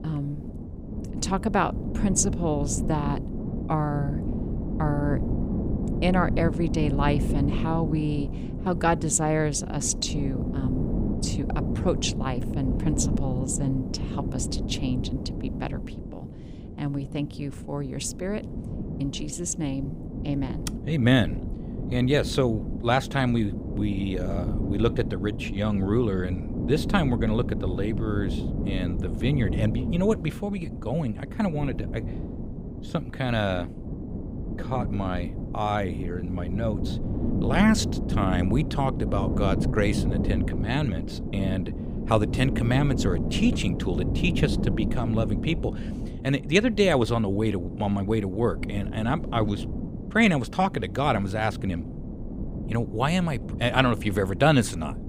talk about principles that are are in our everyday life and how we how God desires us to um to approach life and principles and to help us to change and to be better people and we thank you for your spirit in jesus name amen amen and yes yeah, so last time we we uh we looked at the rich young ruler and this time we're going to look at the laborers and the vineyard and be, you know what before we get going i kind of wanted to I, something kind of caught my eye here in my notes Last time we talked about God's grace and the Ten Commandments, and how the Ten Commandments are a teaching tool to teach us to become loving people. And the other day, I was on the way to on my way to work, and and I'm, I was praying. I was talking to God. I was asking him, you know, why am I? Pr- I don't know if you've ever done this or not.